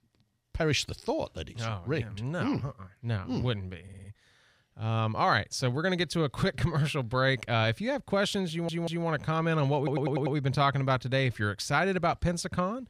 Perish the thought that it's oh, rigged. Yeah. No, mm. uh-uh. no, mm. it wouldn't be. Um, all right. So we're going to get to a quick commercial break. Uh, if you have questions, you want to comment on what we've been talking about today. If you're excited about Pensacon